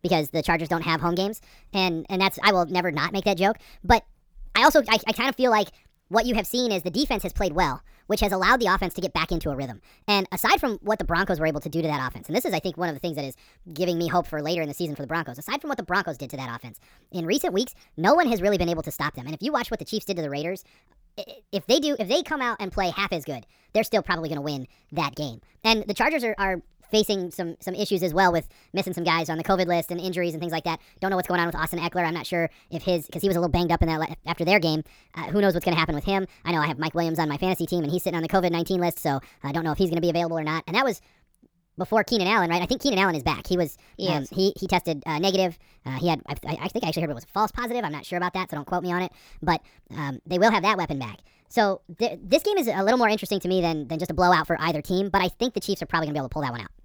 because the Chargers don't have home games, and and that's I will never not make that joke. But I also I, I kind of feel like what you have seen is the defense has played well, which has allowed the offense to get back into a rhythm and aside from what the broncos were able to do to that offense and this is i think one of the things that is giving me hope for later in the season for the broncos aside from what the broncos did to that offense in recent weeks no one has really been able to stop them and if you watch what the chiefs did to the raiders if they do if they come out and play half as good they're still probably going to win that game and the chargers are, are facing some some issues as well with Missing some guys on the COVID list and injuries and things like that. Don't know what's going on with Austin Eckler. I'm not sure if his because he was a little banged up in that le- after their game. Uh, who knows what's going to happen with him? I know I have Mike Williams on my fantasy team and he's sitting on the COVID 19 list, so I don't know if he's going to be available or not. And that was before Keenan Allen, right? I think Keenan Allen is back. He was, He um, he, he tested uh, negative. Uh, he had I, th- I think I actually heard what was a false positive. I'm not sure about that, so don't quote me on it. But um, they will have that weapon back. So th- this game is a little more interesting to me than than just a blowout for either team, but I think the Chiefs are probably gonna be able to pull that one out.